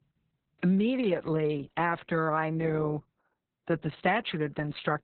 Immediately after I knew that the statute had been struck